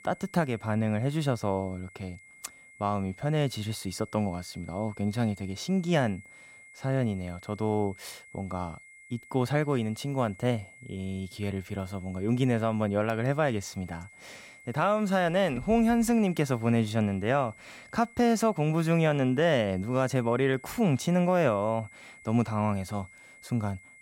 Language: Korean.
반응을 해주셔서 이렇게 마음이 편해지실 수 있었던 것 같습니다. 어, 굉장히 되게 신기한 사연이네요. 저도 뭔가 잊고 살고 있는 친구한테 이 기회를 빌어서 뭔가 용기 내서 한번 연락을 해봐야겠습니다. 다음 사연은 홍현승님께서 보내주셨는데요. 카페에서 공부 중이었는데 누가 제 머리를 쿵 치는 거예요. 너무 당황해서 순간